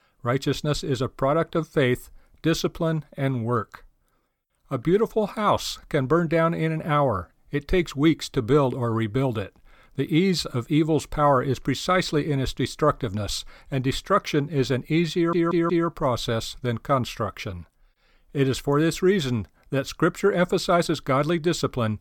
Righteousness is a product of faith, discipline, and work. A beautiful house can burn down in an hour. It takes weeks to build or rebuild it. The ease of evil's power is precisely in its destructiveness, and destruction is an easier process than construction. It is for this reason that Scripture emphasizes godly discipline